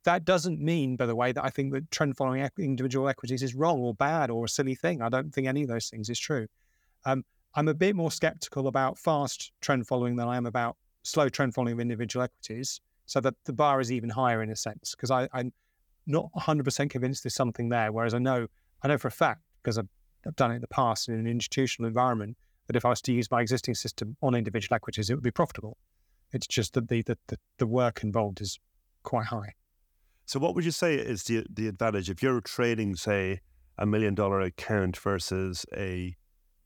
That doesn't mean, by the way, that I think that trend following individual equities is wrong or bad or a silly thing. I don't think any of those things is true. Um, I'm a bit more skeptical about fast trend following than I am about slow trend following of individual equities, so that the bar is even higher in a sense, because I'm not 100% convinced there's something there, whereas I know, I know for a fact, because I've, I've done it in the past in an institutional environment that if I was to use my existing system on individual equities, it would be profitable. It's just that the, the the work involved is quite high. So what would you say is the the advantage? If you're trading, say, a million dollar account versus a